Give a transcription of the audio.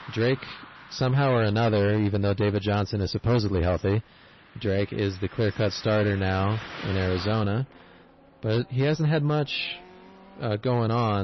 Drake somehow or another, even though David Johnson is supposedly healthy. Drake is the clear cut starter now in Arizona, but he hasn't had much uh, going